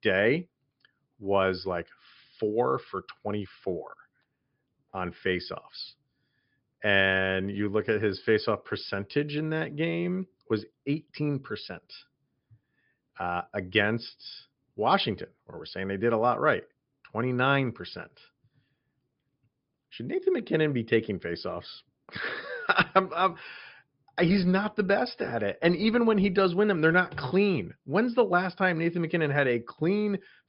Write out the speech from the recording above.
day was like four for 24 on face offs. And you look at his faceoff percentage in that game, was 18% uh, against Washington, where we're saying they did a lot right. 29%. Should Nathan McKinnon be taking faceoffs? i He's not the best at it. And even when he does win them, they're not clean. When's the last time Nathan McKinnon had a clean